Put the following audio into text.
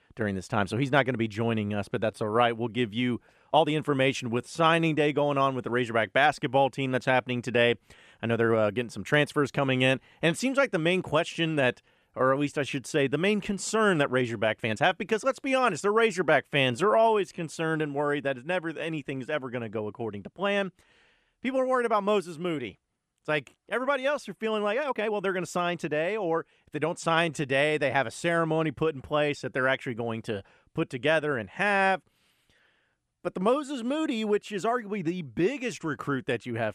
during this time. So he's not going to be joining us, but that's all right. We'll give you all the information with signing day going on with the Razorback basketball team that's happening today. I know they're uh, getting some transfers coming in. And it seems like the main question that, or at least I should say, the main concern that Razorback fans have, because let's be honest, the Razorback fans are always concerned and worried that anything is ever going to go according to plan. People are worried about Moses Moody it's like everybody else are feeling like, hey, okay, well, they're going to sign today, or if they don't sign today, they have a ceremony put in place that they're actually going to put together and have. but the moses moody, which is arguably the biggest recruit that you have